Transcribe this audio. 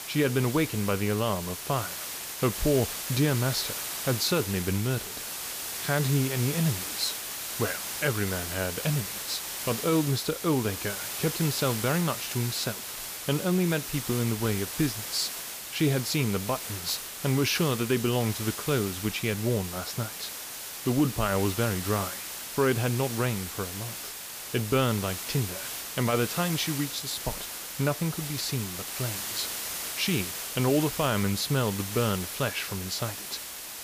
She had been awakened by the alarm of fire. Her poor dear master had certainly been murdered. Had he any enemies? Well, every man had enemies, but old Mr. Oldacre kept himself very much to himself and only met people in the way of business. She had seen the buttons and was sure that they belonged to the clothes which he had worn last night. The woodpile was very dry, for it had not rained for a month. It burned like tinder, and by the time she reached the spot, nothing could be seen but flames. She and all the firemen smelled the burned flesh from inside it.